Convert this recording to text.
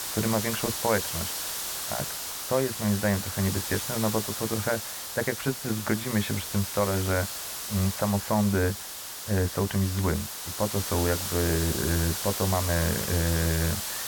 który ma większą społeczność. tak? To jest moim zdaniem trochę niebezpieczne, no bo to są trochę, tak jak wszyscy zgodzimy się przy tym stole, że m, samosądy e, są czymś złym i po to są jakby, e, po to mamy e,